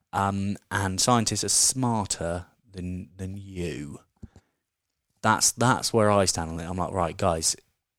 um, and scientists are smarter than than you that's that's where i stand on it i'm like right guys